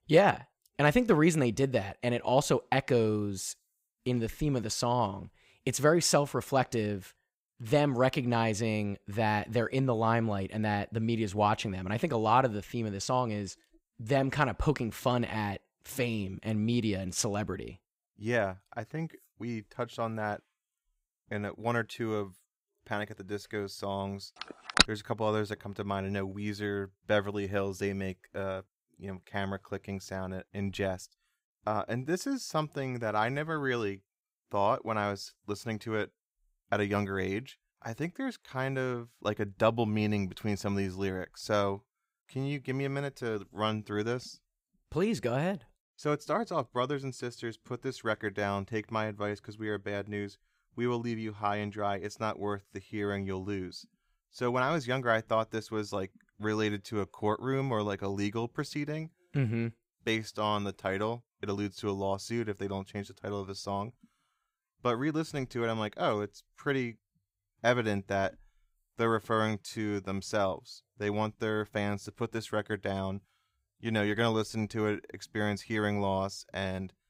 Yeah. And I think the reason they did that, and it also echoes in the theme of the song, it's very self reflective. Them recognizing that they're in the limelight and that the media is watching them, and I think a lot of the theme of the song is them kind of poking fun at fame and media and celebrity. Yeah, I think we touched on that in one or two of Panic at the Disco's songs. There's a couple others that come to mind. I know Weezer, Beverly Hills. They make a uh, you know camera clicking sound in jest. Uh, and this is something that I never really thought when I was listening to it. At a younger age, I think there's kind of like a double meaning between some of these lyrics. So can you give me a minute to run through this? Please go ahead. So it starts off, brothers and sisters, put this record down, take my advice, cause we are bad news. We will leave you high and dry. It's not worth the hearing, you'll lose. So when I was younger, I thought this was like related to a courtroom or like a legal proceeding mm-hmm. based on the title. It alludes to a lawsuit if they don't change the title of the song. But re listening to it, I'm like, oh, it's pretty evident that they're referring to themselves. They want their fans to put this record down. You know, you're going to listen to it, experience hearing loss, and